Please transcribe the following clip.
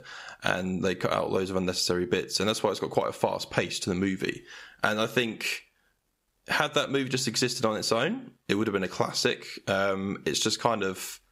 And they cut out loads of unnecessary bits. And that's why it's got quite a fast pace to the movie. And I think, had that movie just existed on its own, it would have been a classic. Um, it's just kind of